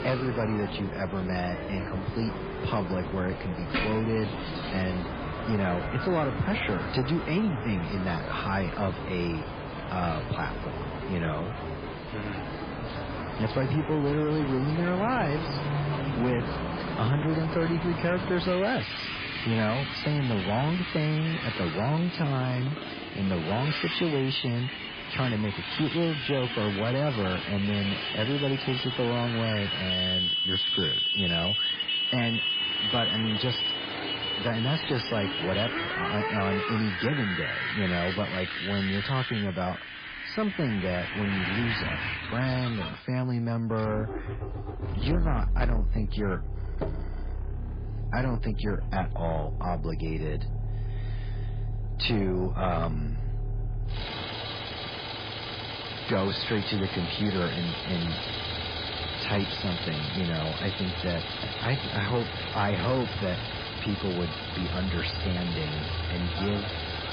everybody that you've ever met and complete public where it can be quoted and you know it's a lot of pressure to do anything in that high of a uh platform you know mm-hmm. that's why people literally ruin their lives with 133 characters or less you know saying the wrong thing at the wrong time in the wrong situation trying to make a cute little joke or whatever and then everybody takes it the wrong way and you're screwed you know and, but I mean, just that, and that's just like, whatever on, on any given day, you know, but like when you're talking about something that when you lose a friend or a family member, you're not, I don't think you're, I don't think you're at all obligated to, um, go straight to the computer and, and type something you know i think that i th- i hope i hope that people would be understanding and give